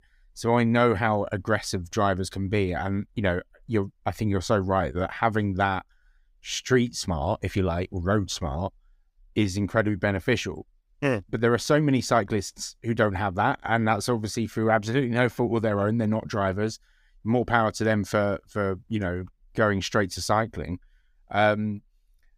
So I know how aggressive drivers can be. And you know, you're. know, I think you're so right that having that street smart, if you like, or road smart, is incredibly beneficial. Yeah. But there are so many cyclists who don't have that, and that's obviously through absolutely no fault of their own. They're not drivers. More power to them for for you know going straight to cycling. Um,